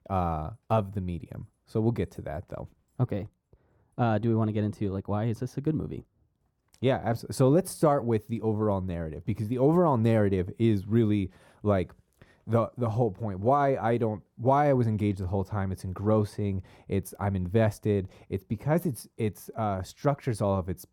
uh, of the medium. So we'll get to that though. Okay. Uh, do we want to get into like, why is this a good movie? Yeah, absolutely. So let's start with the overall narrative because the overall narrative is really like the the whole point. Why I don't why I was engaged the whole time. It's engrossing. It's I'm invested. It's because it's it's uh, structures all of its